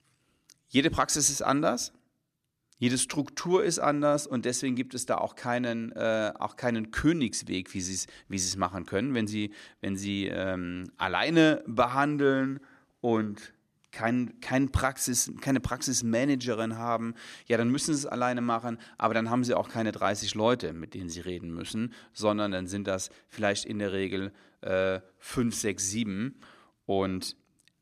Jede Praxis ist anders, jede Struktur ist anders und deswegen gibt es da auch keinen, auch keinen Königsweg, wie sie wie es machen können, wenn sie, wenn sie alleine behandeln und... Kein, kein Praxis, keine Praxismanagerin haben, ja, dann müssen sie es alleine machen, aber dann haben sie auch keine 30 Leute, mit denen sie reden müssen, sondern dann sind das vielleicht in der Regel äh, 5, 6, 7. Und